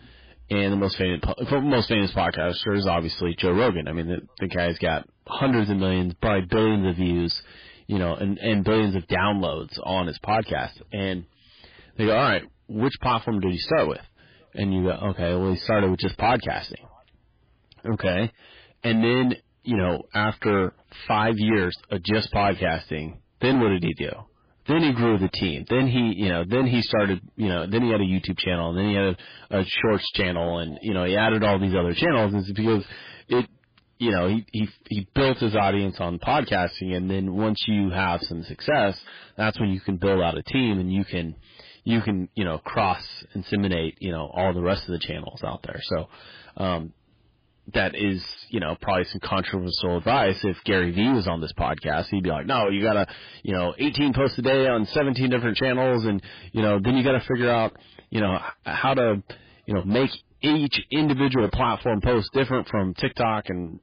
And the most famous most famous podcaster is obviously Joe Rogan. I mean, the, the guy's got hundreds of millions, probably billions of views, you know, and, and billions of downloads on his podcast. And they go, All right, which platform did he start with? And you go, Okay, well, he started with just podcasting. Okay. And then, you know, after five years of just podcasting, then what did he do? then he grew the team. Then he, you know, then he started, you know, then he had a YouTube channel and then he had a, a shorts channel and, you know, he added all these other channels and is because it, you know, he, he, he built his audience on podcasting. And then once you have some success, that's when you can build out a team and you can, you can, you know, cross inseminate, you know, all the rest of the channels out there. So, um, that is, you know, probably some controversial advice. If Gary V was on this podcast, he'd be like, No, you gotta, you know, 18 posts a day on 17 different channels and you know, then you gotta figure out, you know, how to, you know, make each individual platform post different from TikTok and